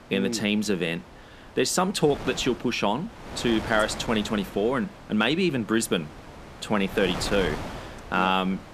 in mm. the teams event. There's some talk that she'll push on to Paris 2024 and, and maybe even Brisbane 2032. Um,